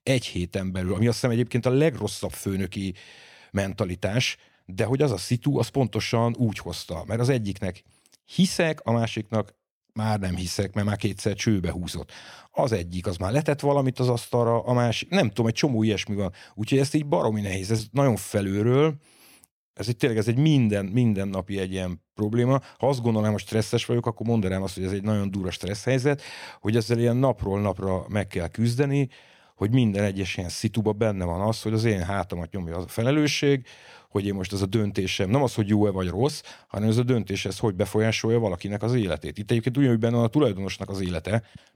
egy héten belül, ami azt hiszem egyébként a legrosszabb főnöki mentalitás, de hogy az a szitu, az pontosan úgy hozta, mert az egyiknek hiszek, a másiknak már nem hiszek, mert már kétszer csőbe húzott. Az egyik, az már letett valamit az asztalra, a másik, nem tudom, egy csomó ilyesmi van. Úgyhogy ezt így baromi nehéz, ez nagyon felőről ez egy tényleg, ez egy minden, minden napi egy ilyen probléma. Ha azt gondolom, hogy stresszes vagyok, akkor mondanám azt, hogy ez egy nagyon durva stressz helyzet, hogy ezzel ilyen napról napra meg kell küzdeni, hogy minden egyes ilyen szituba benne van az, hogy az én hátamat nyomja az a felelősség, hogy én most az a döntésem nem az, hogy jó vagy rossz, hanem ez a döntés, ez hogy befolyásolja valakinek az életét. Itt egyébként ugyanúgy benne van a tulajdonosnak az élete,